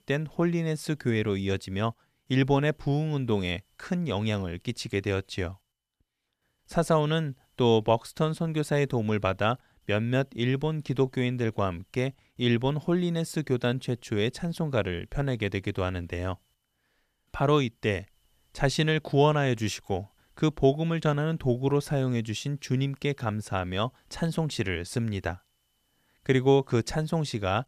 홀리네스 교회로 이어지며 일본의 부흥 운동에 큰 영향을 끼치게 되었지요. 사사오는 또 벅스턴 선교사의 도움을 받아 몇몇 일본 기독교인들과 함께 일본 홀리네스 교단 최초의 찬송가를 편하게 되기도 하는데요. 바로 이때 자신을 구원하여 주시고 그 복음을 전하는 도구로 사용해 주신 주님께 감사하며 찬송시를 씁니다. 그리고 그 찬송시가